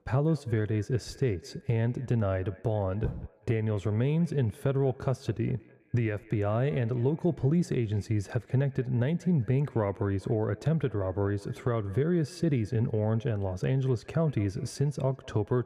palos verdes estates and denied bond daniels remains in federal custody the fbi and local police agencies have connected 19 bank robberies or attempted robberies throughout various cities in orange and los angeles counties since october